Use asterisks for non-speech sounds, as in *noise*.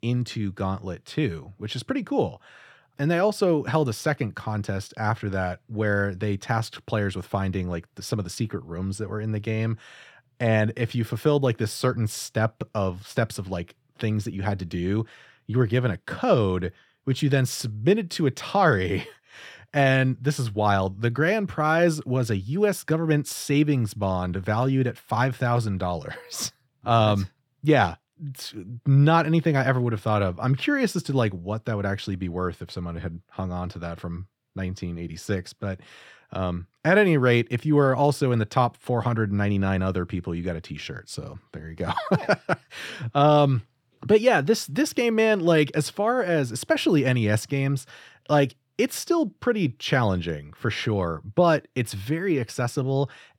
into gauntlet 2 which is pretty cool and they also held a second contest after that where they tasked players with finding like the, some of the secret rooms that were in the game and if you fulfilled like this certain step of steps of like things that you had to do you were given a code, which you then submitted to Atari, and this is wild. The grand prize was a U.S. government savings bond valued at five thousand um, dollars. Yeah, not anything I ever would have thought of. I'm curious as to like what that would actually be worth if someone had hung on to that from 1986. But um, at any rate, if you were also in the top 499 other people, you got a T-shirt. So there you go. *laughs* um, but yeah, this this game man like as far as especially NES games, like it's still pretty challenging for sure, but it's very accessible